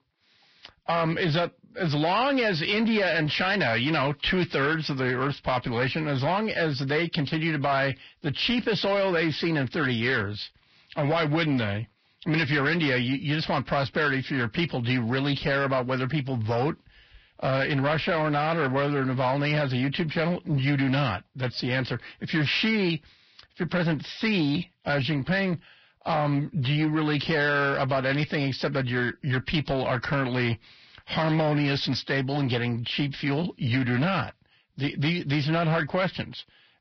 Um, is that. As long as India and China, you know, two thirds of the Earth's population, as long as they continue to buy the cheapest oil they've seen in 30 years, and why wouldn't they? I mean, if you're India, you, you just want prosperity for your people. Do you really care about whether people vote uh, in Russia or not, or whether Navalny has a YouTube channel? You do not. That's the answer. If you're Xi, if you're President Xi uh, Jinping, um, do you really care about anything except that your your people are currently harmonious and stable and getting cheap fuel you do not the, the, these are not hard questions